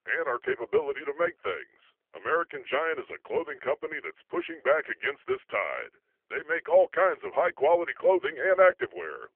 and our capability to make things. American Giant is a clothing company that's pushing back against this tide. They make all kinds of high-quality clothing and activewear,